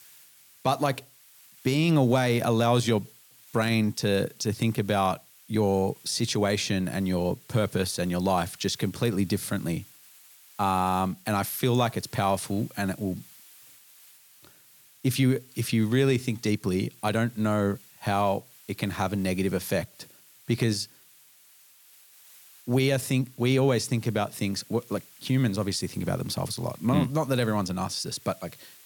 But like being away allows your brain to to think about your situation and your purpose and your life just completely differently. Um, and I feel like it's powerful, and it will. If you if you really think deeply, I don't know how it can have a negative effect. Because we are think we always think about things like humans obviously think about themselves a lot mm. not, not that everyone's a narcissist, but like